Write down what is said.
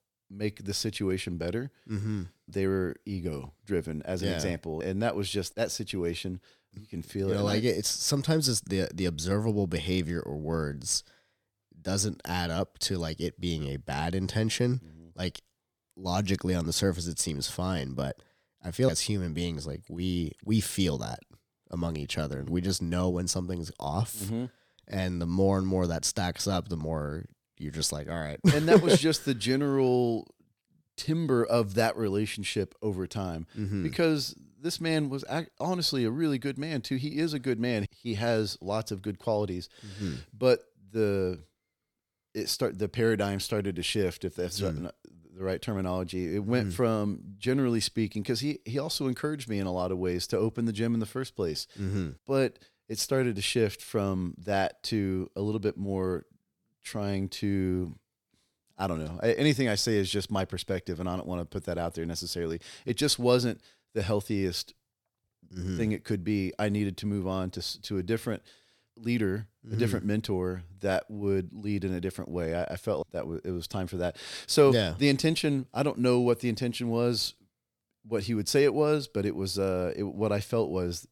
Make the situation better. Mm-hmm. They were ego driven, as yeah. an example, and that was just that situation. You can feel you it. Know, like it, it's sometimes it's the the observable behavior or words doesn't add up to like it being a bad intention. Mm-hmm. Like logically on the surface it seems fine, but I feel as human beings like we we feel that among each other, and we just know when something's off. Mm-hmm. And the more and more that stacks up, the more you're just like all right and that was just the general timber of that relationship over time mm-hmm. because this man was ac- honestly a really good man too he is a good man he has lots of good qualities mm-hmm. but the it start the paradigm started to shift if that's mm-hmm. the right terminology it went mm-hmm. from generally speaking cuz he he also encouraged me in a lot of ways to open the gym in the first place mm-hmm. but it started to shift from that to a little bit more Trying to, I don't know. Anything I say is just my perspective, and I don't want to put that out there necessarily. It just wasn't the healthiest mm-hmm. thing it could be. I needed to move on to, to a different leader, mm-hmm. a different mentor that would lead in a different way. I, I felt that it was time for that. So yeah. the intention, I don't know what the intention was, what he would say it was, but it was uh it, what I felt was